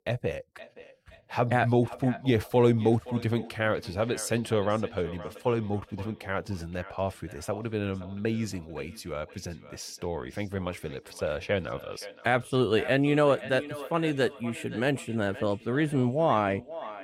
epic have At- multiple, yeah, follow multiple different characters. Have it center around a pony, but follow multiple different characters in their path through this. That would have been an amazing way to uh, present this story. Thank you very much, Philip, for uh, sharing that with us. Absolutely, and you know what? That it's funny that you should mention that, Philip. The reason why